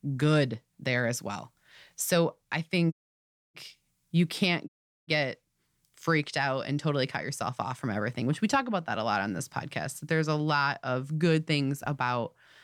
good there as well. So I think you can't get freaked out and totally cut yourself off from everything, which we talk about that a lot on this podcast. That there's a lot of good things about